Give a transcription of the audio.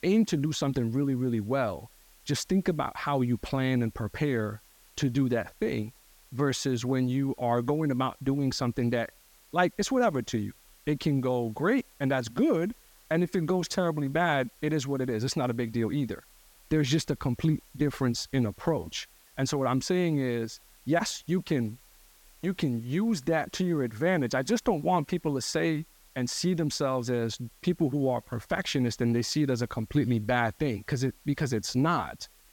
aim to do something really, really well, just think about how you plan and prepare to do that thing versus when you are going about doing something that like it's whatever to you it can go great and that's good and if it goes terribly bad it is what it is it's not a big deal either there's just a complete difference in approach and so what i'm saying is yes you can you can use that to your advantage i just don't want people to say and see themselves as people who are perfectionists and they see it as a completely bad thing cuz it because it's not